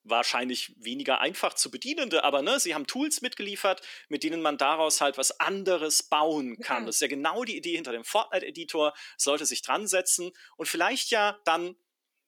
Wahrscheinlich weniger einfach zu bedienende, aber ne, sie haben Tools mitgeliefert, mit denen man daraus halt was anderes bauen kann. Mhm. Das ist ja genau die Idee hinter dem Fortnite-Editor, sollte sich dran setzen und vielleicht ja dann